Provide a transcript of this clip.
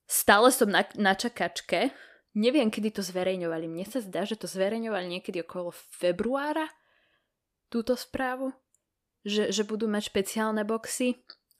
Stále som na, na čakačke. Neviem, kedy to zverejňovali. Mne sa zdá, že to zverejňovali niekedy okolo februára túto správu, že, že budú mať špeciálne boxy,